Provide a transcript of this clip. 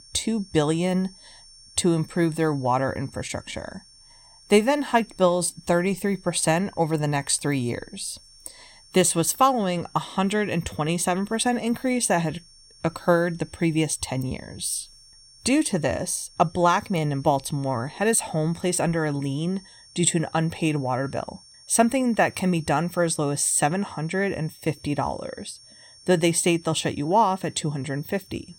2 billion to improve their water infrastructure. They then hiked bills 33% over the next 3 years. This was following a 127% increase that had occurred the previous 10 years. Due to this, a Black man in Baltimore had his home placed under a lien due to an unpaid water bill, something that can be done for as low as $750 though they state they'll shut you off at two hundred and fifty